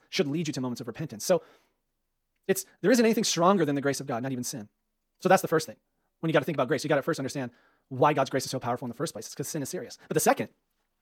should lead you to moments of repentance. So it's there isn't anything stronger than the grace of God, not even sin. So that's the first thing. When you got to think about grace, you got to first understand why God's grace is so powerful in the first place. It's cuz sin is serious. But the second